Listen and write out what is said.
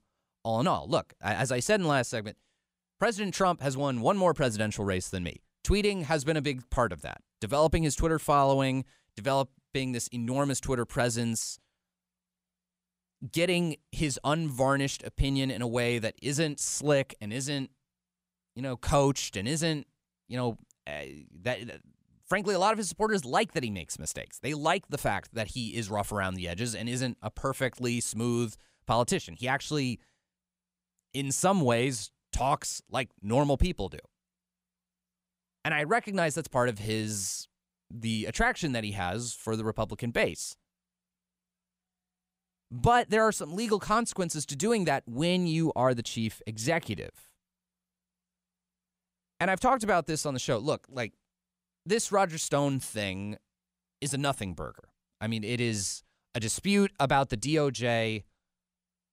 all in all. Look, as I said in the last segment, President Trump has won one more presidential race than me. Tweeting has been a big part of that. Developing his Twitter following, developing this enormous Twitter presence, getting his unvarnished opinion in a way that isn't slick and isn't, you know, coached and isn't, you know, uh, that. that Frankly, a lot of his supporters like that he makes mistakes. They like the fact that he is rough around the edges and isn't a perfectly smooth politician. He actually in some ways talks like normal people do. And I recognize that's part of his the attraction that he has for the Republican base. But there are some legal consequences to doing that when you are the chief executive. And I've talked about this on the show. Look, like this Roger Stone thing is a nothing burger. I mean, it is a dispute about the DOJ,